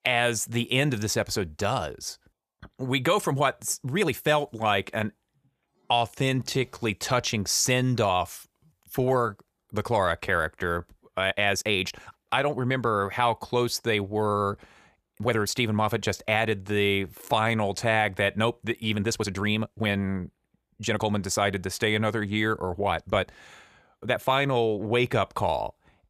As the end of this episode does, we go from what really felt like an authentically touching send off for the Clara character uh, as aged. I don't remember how close they were. Whether Stephen Moffat just added the final tag that nope, even this was a dream when. Jenna Coleman decided to stay another year or what but that final wake-up call